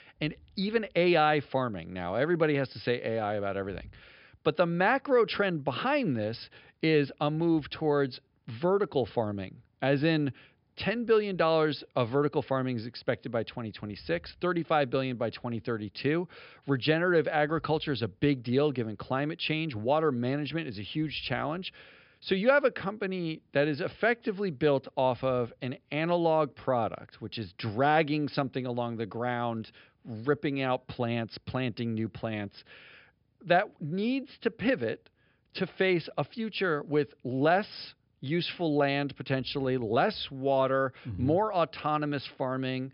and even AI farming. Now, everybody has to say AI about everything. But the macro trend behind this is a move towards vertical farming. As in, $10 billion of vertical farming is expected by 2026, $35 billion by 2032. Regenerative agriculture is a big deal given climate change. Water management is a huge challenge. So, you have a company that is effectively built off of an analog product, which is dragging something along the ground, ripping out plants, planting new plants, that needs to pivot to face a future with less. Useful land potentially, less water, mm-hmm. more autonomous farming.